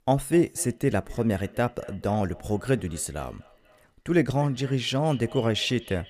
En fait, c'était la première étape dans le progrès de l'islam. Tous les grands dirigeants des Qurayshites,